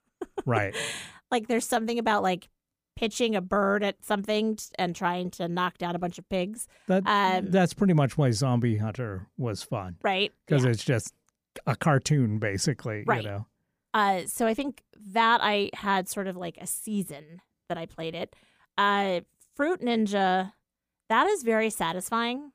right like there's something about like pitching a bird at something and trying to knock down a bunch of pigs that, um, that's pretty much why zombie hunter was fun right because yeah. it's just a cartoon basically right. you know uh, so i think that i had sort of like a season that i played it uh, fruit ninja that is very satisfying